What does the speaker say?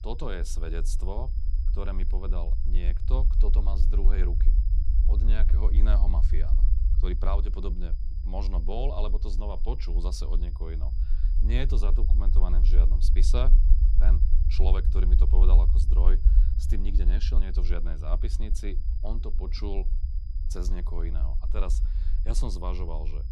toto je svedectvo, ktoré mi povedal niekto, kto to má z druhej ruky. Od nejakého iného mafiána, ktorý pravdepodobne možno bol, alebo to znova počul, zase od niekoho iného nie je to zadokumentované v žiadnom spise. Ten človek, ktorý mi to povedal ako zdroj, s tým nikde nešiel, nie je to v žiadnej zápisnici. On to počul cez niekoho iného. A teraz ja som zvažoval, že